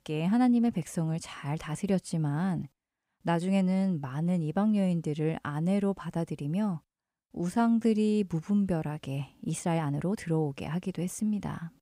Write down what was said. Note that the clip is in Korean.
하나님의 백성을 잘 다스렸지만, 나중에는 많은 이방여인들을 아내로 받아들이며 우상들이 무분별하게 이스라엘 안으로 들어오게 하기도 했습니다.